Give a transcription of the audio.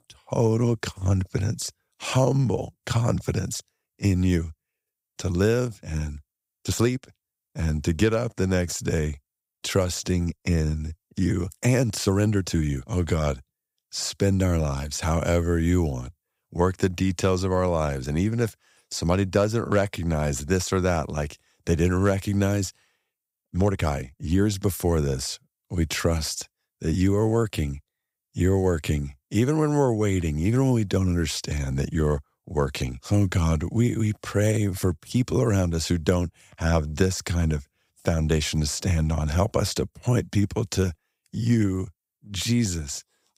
total confidence, humble confidence in you to live and to sleep and to get up the next day, trusting in you and surrender to you. Oh God, spend our lives however you want, work the details of our lives. And even if somebody doesn't recognize this or that, like they didn't recognize Mordecai years before this, we trust that you are working. You're working. Even when we're waiting, even when we don't understand that you're working. Oh God, we we pray for people around us who don't have this kind of foundation to stand on. Help us to point people to you, Jesus,